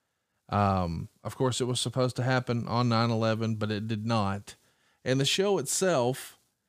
Um of course it was supposed to happen on 9/11, but it did not. And the show itself